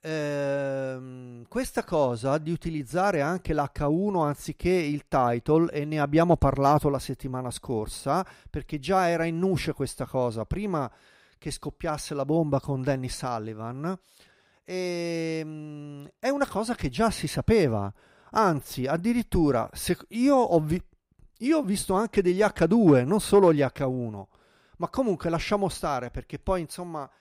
questa cosa di utilizzare anche l'H1 anziché il title e ne abbiamo parlato la settimana scorsa perché già era in luce questa cosa prima che scoppiasse la bomba con Danny Sullivan e è una cosa che già si sapeva anzi addirittura se io, ho vi- io ho visto anche degli H2 non solo gli H1 ma comunque lasciamo stare perché poi insomma